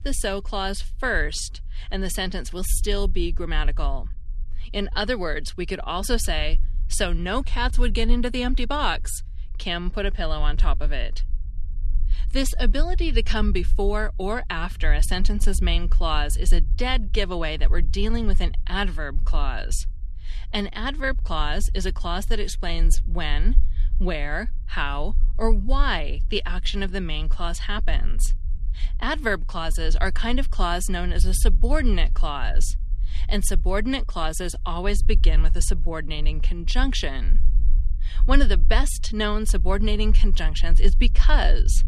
the so clause first, and the sentence will still be grammatical. In other words, we could also say, so no cats would get into the empty box, Kim put a pillow on top of it. This ability to come before or after a sentence's main clause is a dead giveaway that we're dealing with an adverb clause. An adverb clause is a clause that explains when, where, how, or why the action of the main clause happens. Adverb clauses are a kind of clause known as a subordinate clause. And subordinate clauses always begin with a subordinating conjunction. One of the best known subordinating conjunctions is because.